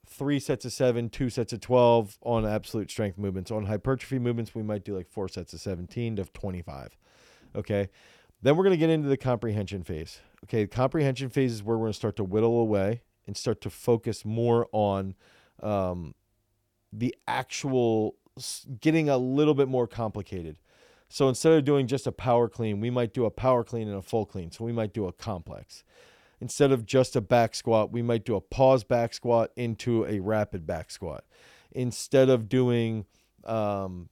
three sets of seven, two sets of 12 on absolute strength movements. On hypertrophy movements, we might do like four sets of 17 to 25. Okay. Then we're going to get into the comprehension phase. Okay. The comprehension phase is where we're going to start to whittle away and start to focus more on um, the actual getting a little bit more complicated. So instead of doing just a power clean, we might do a power clean and a full clean. So we might do a complex. Instead of just a back squat, we might do a pause back squat into a rapid back squat. Instead of doing um,